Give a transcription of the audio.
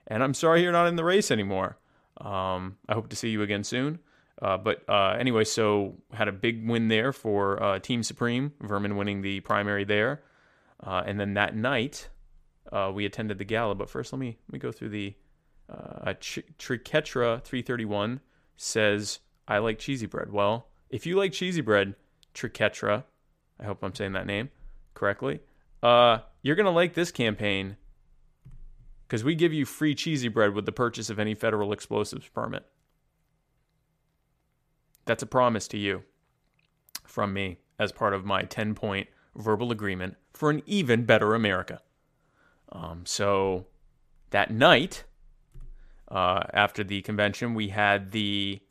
and I'm sorry you're not in the race anymore. Um, I hope to see you again soon. Uh, but uh, anyway, so had a big win there for uh, Team Supreme, Vermin winning the primary there. Uh, and then that night, uh, we attended the gala. But first, let me let me go through the... Uh, Triketra331 says, I like cheesy bread. Well, if you like cheesy bread, Triketra, I hope I'm saying that name correctly, uh, you're going to like this campaign because we give you free cheesy bread with the purchase of any federal explosives permit. That's a promise to you from me as part of my 10 point verbal agreement for an even better America. Um, so that night, uh, after the convention, we had the